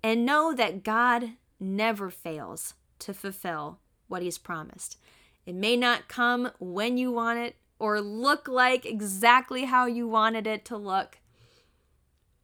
And know that God never fails to fulfill what he's promised. It may not come when you want it or look like exactly how you wanted it to look,